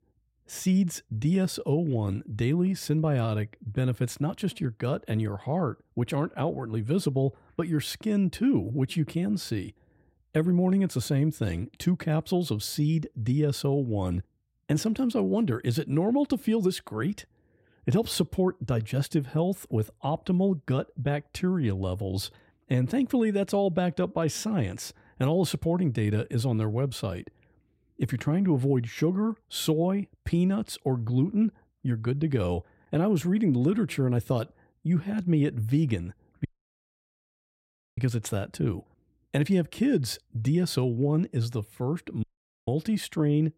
Seeds DSO1 Daily Symbiotic benefits not just your gut and your heart, which aren't outwardly visible, but your skin too, which you can see. Every morning it's the same thing two capsules of seed DSO1. And sometimes I wonder is it normal to feel this great? It helps support digestive health with optimal gut bacteria levels. And thankfully, that's all backed up by science, and all the supporting data is on their website. If you're trying to avoid sugar, soy, peanuts or gluten, you're good to go. And I was reading the literature and I thought you had me at vegan because it's that too. And if you have kids, DSO1 is the first multi-strain